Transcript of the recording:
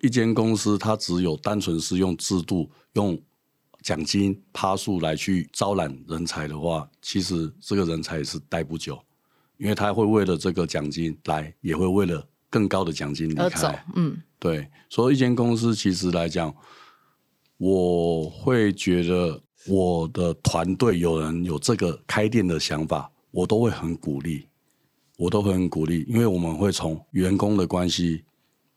一间公司它只有单纯是用制度、用奖金、趴数来去招揽人才的话，其实这个人才也是待不久，因为他会为了这个奖金来，也会为了更高的奖金离开。嗯，对，所以一间公司其实来讲，我会觉得。我的团队有人有这个开店的想法，我都会很鼓励，我都会很鼓励，因为我们会从员工的关系